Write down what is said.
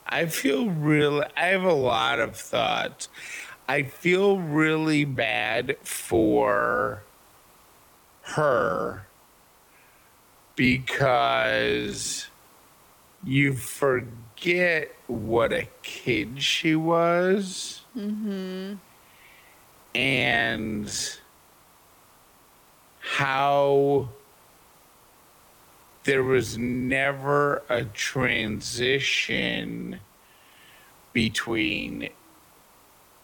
I feel really, I have a lot of thoughts. I feel really bad for her because you forget what a kid she was mm-hmm. and how there was never a transition between,